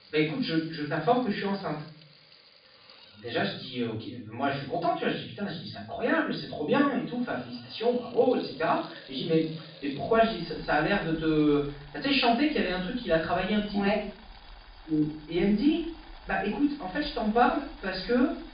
bah, écoute, je, je t'informe que je suis enceinte. Déjà, je dis okay, moi je suis content. tu vois, Je dis putain, je dis, c'est incroyable, c'est trop bien et tout, félicitations, bravo, etc. Et je dis mais, mais pourquoi je dis, ça, ça a l'air de te, ah, tu sais, chanter qu'il y avait un truc qu'il a travaillé un petit ouais. peu. Et elle me dit bah écoute, en fait je t'en parle parce que